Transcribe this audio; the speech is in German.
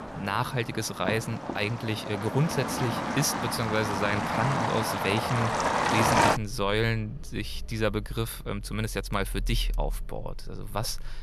nachhaltiges Reisen eigentlich grundsätzlich ist bzw. sein kann und aus welchen wesentlichen Säulen sich dieser Begriff zumindest jetzt mal für dich aufbaut. Also was